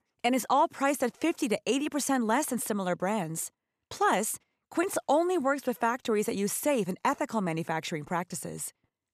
And is all priced at 50 to 80% less than similar brands. Plus, Quince only works with factories that use safe and ethical manufacturing practices.